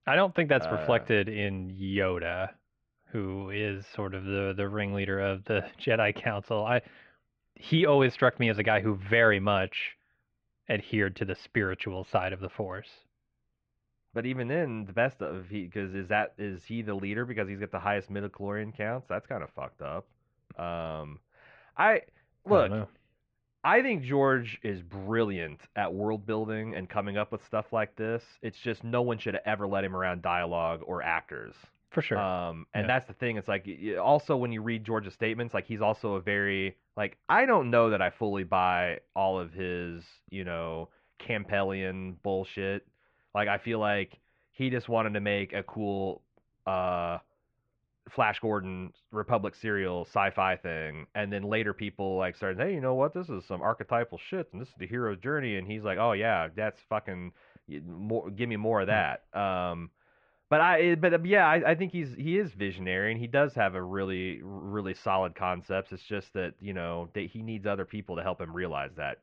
I don't think that's reflected uh, in Yoda, who is sort of the, the ringleader of the Jedi council. I, he always struck me as a guy who very much adhered to the spiritual side of the force. But even then, the best of he because is that is he the leader because he's got the highest midichlorian counts. That's kind of fucked up. Um, I I look. I think George is brilliant at world building and coming up with stuff like this. It's just no one should ever let him around dialogue or actors for sure. Um, And that's the thing. It's like also when you read George's statements, like he's also a very like I don't know that I fully buy all of his you know Campellian bullshit. Like I feel like he just wanted to make a cool uh, Flash Gordon Republic serial sci fi thing, and then later people like started, hey, you know what? This is some archetypal shit, and this is the hero's journey, and he's like, oh yeah, that's fucking more, give me more of that. Um, but I, but yeah, I, I think he's he is visionary, and he does have a really really solid concepts. It's just that you know that he needs other people to help him realize that